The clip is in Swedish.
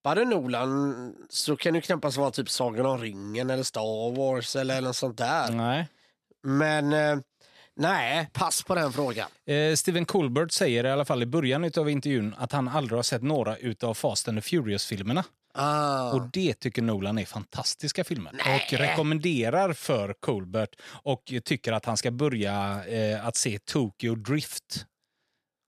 Nolan så kan det knappast vara typ Sagan om ringen eller Star Wars eller något sånt där. Nej. Men uh, nej, pass på den frågan. Uh, Stephen Colbert säger i alla fall i början av intervjun att han aldrig har sett några av Fast and the Furious-filmerna. Oh. Och Det tycker Nolan är fantastiska filmer Nej. och rekommenderar för Colbert. Och tycker att han ska börja eh, Att se Tokyo Drift